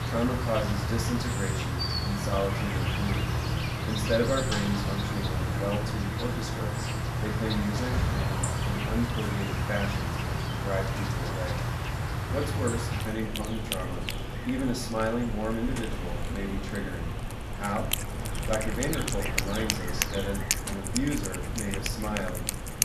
trauma causes disintegration in solitude and community. Instead of our brains functioning like well tuned orchestras, they play music in an uncoordinated fashion, which can drive people away. What's worse, depending upon the trauma, even a smiling, warm individual may be triggering. How? Dr. Vanderkolk reminds us that an abuser may have smiled